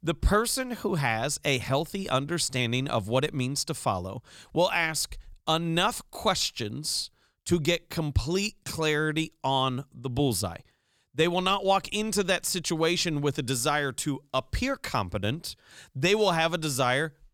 The person who has a healthy understanding of what it means to follow will ask, Enough questions to get complete clarity on the bullseye. They will not walk into that situation with a desire to appear competent. They will have a desire.